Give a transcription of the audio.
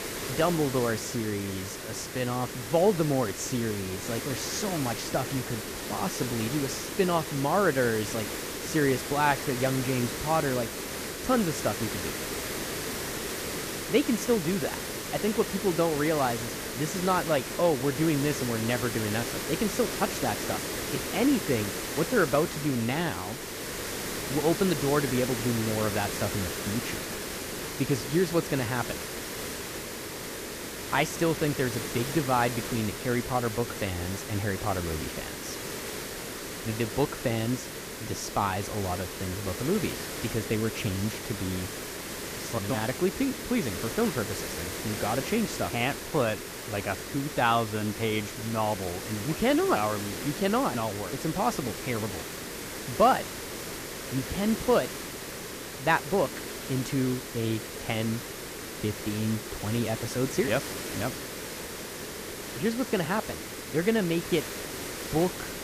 Dumbledore series, a spin-off Voldemort series. Like there's so much stuff you could possibly do. A spin-off Marauders like Sirius Black, a young James Potter, like tons of stuff you could do. They can still do that. I think what people don't realize is this is not like, oh, we're doing this and we're never doing that stuff. They can still touch that stuff. If anything, what they're about to do now will open the door to be able to do more of that stuff in the future. Because here's what's going to happen I still think there's a big divide between Harry Potter book fans and Harry Potter movie fans. The, the book fans despise a lot of the things about the movies because they were changed to be. Cinematically for pe- pleasing for film purposes. There's, you've got to change you stuff. You can't put like a 2,000 page novel in you one two hour movie. You it cannot. It's not work. It's impossible. Terrible. But you can put that book into a 10, 15, 20 episode series. Yep, Yep. Here's what's going to happen they're going to make it book